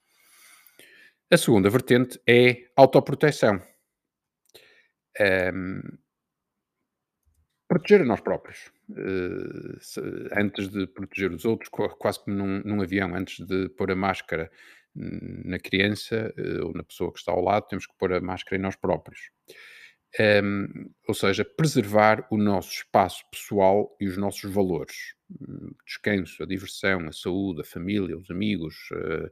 A segunda vertente é autoproteção. Um, proteger a nós próprios. Antes de proteger os outros, quase como num, num avião, antes de pôr a máscara na criança ou na pessoa que está ao lado, temos que pôr a máscara em nós próprios hum, ou seja, preservar o nosso espaço pessoal e os nossos valores descanso, a diversão, a saúde, a família, os amigos,